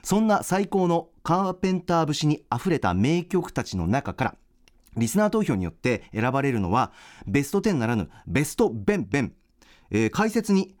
そんな最高のカーペンター節にあふれた名曲たちの中からリスナー投票によって選ばれるのはベスト10ならぬベストベンベン、えー、解説に